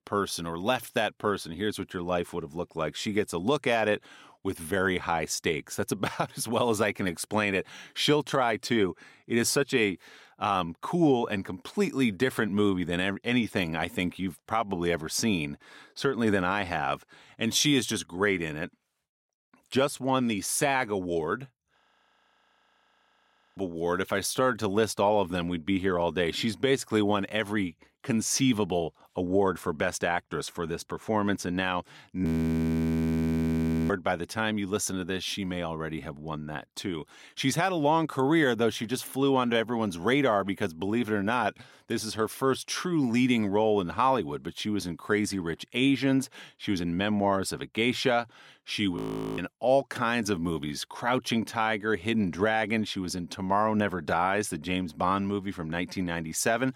person or left that person here's what your life would have looked like she gets a look at it with very high stakes. That's about as well as I can explain it. She'll try too. It is such a um, cool and completely different movie than ever, anything I think you've probably ever seen, certainly than I have. And she is just great in it. Just won the SAG Award, Globe Award. If I started to list all of them, we'd be here all day. She's basically won every conceivable award for Best Actress for this performance, and now nominated Award. By the time you listen to this, she may already have won that, too. She's had a long career, though she just flew onto everyone's radar, because believe it or not, this is her first true leading role in Hollywood. But she was in Crazy Rich Asians, she was in Memoirs of a Geisha, she was in all kinds of movies. Crouching Tiger, Hidden Dragon, she was in Tomorrow Never Dies, the James Bond movie from